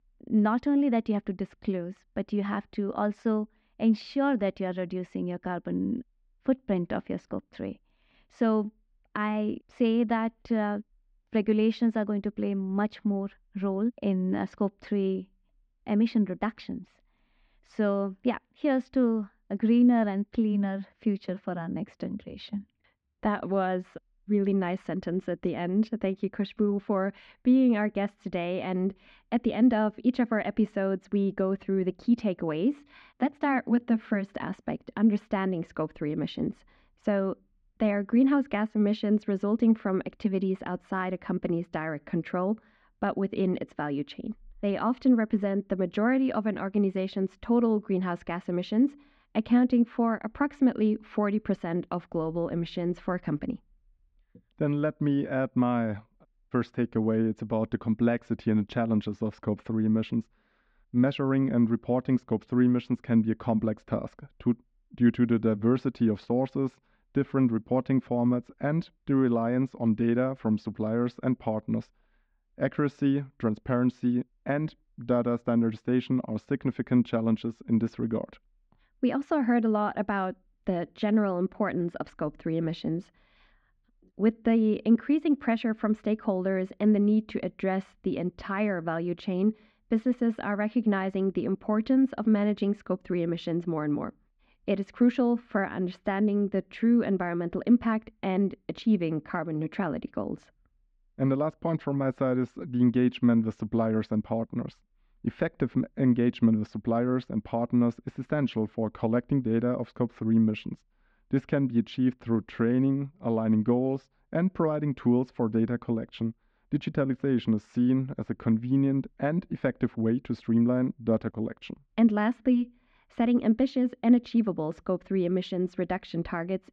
not only that you have to disclose but you have to also ensure that you are reducing your carbon footprint of your scope 3 so i say that uh, Regulations are going to play much more role in uh, scope three emission reductions. So yeah, here's to a greener and cleaner future for our next generation. That was a really nice sentence at the end. Thank you, Kushbu, for being our guest today. And at the end of each of our episodes, we go through the key takeaways. Let's start with the first aspect, understanding scope three emissions. So they are greenhouse gas emissions resulting from activities outside a company's direct control, but within its value chain. They often represent the majority of an organization's total greenhouse gas emissions, accounting for approximately 40% of global emissions for a company. Then let me add my first takeaway it's about the complexity and the challenges of Scope 3 emissions. Measuring and reporting Scope 3 emissions can be a complex task to, due to the diversity of sources. Different reporting formats and the reliance on data from suppliers and partners. Accuracy, transparency, and data standardization are significant challenges in this regard. We also heard a lot about the general importance of Scope 3 emissions. With the increasing pressure from stakeholders and the need to address the entire value chain, businesses are recognizing the importance of managing Scope 3 emissions more and more. It is crucial for understanding the true environmental impact and achieving carbon neutrality goals. And the last point from my side is the engagement with suppliers and partners. Effective engagement with suppliers and partners is essential for collecting data of Scope 3 missions. This can be achieved through training, aligning goals, and providing tools for data collection. Digitalization is seen as a convenient and effective way to streamline data collection. And lastly, Setting ambitious and achievable Scope 3 emissions reduction targets